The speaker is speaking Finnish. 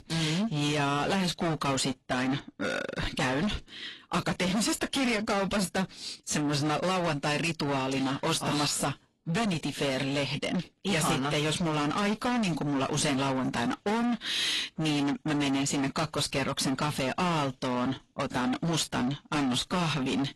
ja lähes kuukausittain ö, käyn. Akateemisesta kirjakaupasta semmoisena lauantai-rituaalina ostamassa oh. Vanity Fair-lehden. Ihana. Ja sitten jos mulla on aikaa, niin kuin mulla usein lauantaina on, niin mä menen sinne kakkoskerroksen kafea-aaltoon, otan mustan annoskahvin